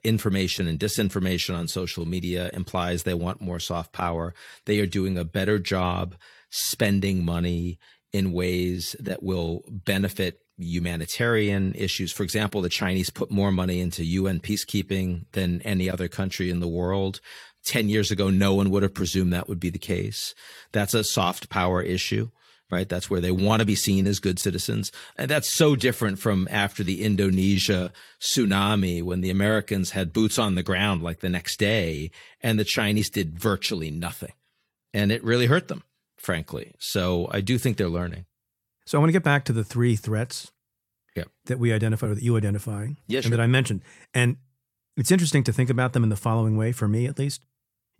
information and disinformation on social media implies they want more soft power they are doing a better job spending money in ways that will benefit humanitarian issues for example the chinese put more money into un peacekeeping than any other country in the world 10 years ago no one would have presumed that would be the case that's a soft power issue Right? That's where they want to be seen as good citizens. And that's so different from after the Indonesia tsunami when the Americans had boots on the ground like the next day and the Chinese did virtually nothing. And it really hurt them, frankly. So I do think they're learning. So I want to get back to the three threats yeah. that we identified or that you identified yes, and sure. that I mentioned. And it's interesting to think about them in the following way, for me at least.